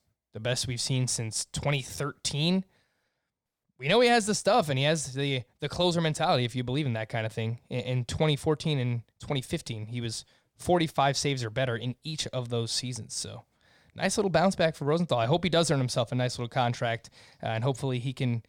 the best we've seen since 2013. We know he has the stuff and he has the, the closer mentality if you believe in that kind of thing. In, in 2014 and 2015, he was 45 saves or better in each of those seasons. So, nice little bounce back for Rosenthal. I hope he does earn himself a nice little contract uh, and hopefully he can